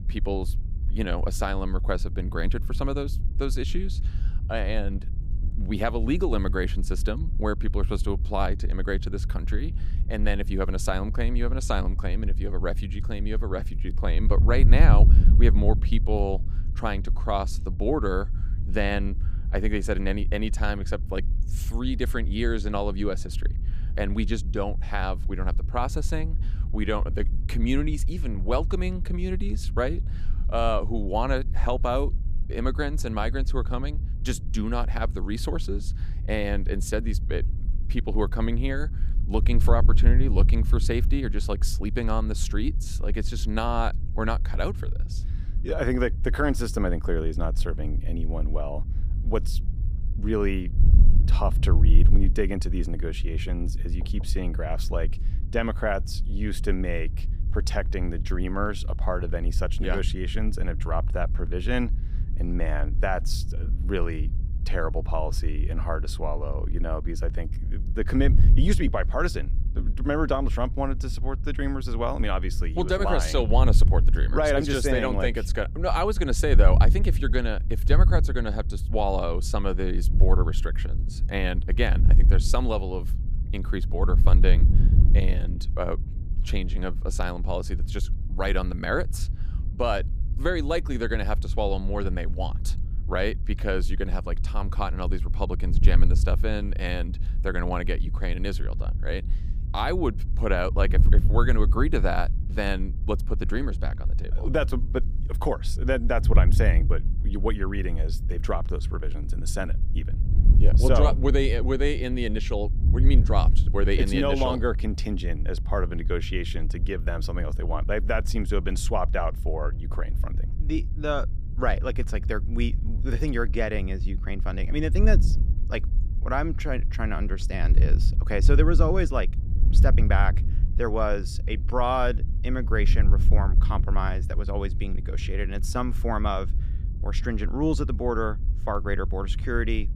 people's you know asylum requests have been granted for some of those those issues and. We have a legal immigration system where people are supposed to apply to immigrate to this country, and then if you have an asylum claim, you have an asylum claim, and if you have a refugee claim, you have a refugee claim. But right now, we have more people trying to cross the border than I think they said in any any time except like three different years in all of U.S. history, and we just don't have we don't have the processing. We don't the communities, even welcoming communities, right, uh, who want to help out. Immigrants and migrants who are coming just do not have the resources. And instead, these bit, people who are coming here looking for opportunity, looking for safety, are just like sleeping on the streets. Like, it's just not, we're not cut out for this. Yeah, I think the, the current system, I think, clearly is not serving anyone well. What's really tough to read when you dig into these negotiations is you keep seeing graphs like Democrats used to make protecting the dreamers a part of any such negotiations yeah. and have dropped that provision. And man, that's really terrible policy and hard to swallow. You know, because I think the, the commit it used to be bipartisan. Remember, Donald Trump wanted to support the Dreamers as well. I mean, obviously, well, Democrats lying. still want to support the Dreamers, right? I'm it's just, just saying, they don't like, think it's going No, I was going to say though, I think if you're gonna, if Democrats are going to have to swallow some of these border restrictions, and again, I think there's some level of increased border funding and uh, changing of asylum policy that's just right on the merits, but. Very likely they're going to have to swallow more than they want, right? Because you're going to have like Tom Cotton and all these Republicans jamming this stuff in, and they're going to want to get Ukraine and Israel done, right? I would put out like if if we're going to agree to that, then let's put the Dreamers back on the table. That's a, but of course, then that, that's what I'm saying. But you, what you're reading is they've dropped those provisions in the Senate even. Yes. Yeah. Well, so, dro- were they were they in the initial? What do you mean dropped? Were they? It's in the no initial- longer contingent as part of a negotiation to give them something else they want. Like, that seems to have been swapped out for Ukraine funding. The the right, like it's like they we. The thing you're getting is Ukraine funding. I mean, the thing that's like what I'm trying trying to understand is okay. So there was always like stepping back. There was a broad immigration reform compromise that was always being negotiated, and it's some form of more stringent rules at the border far greater border security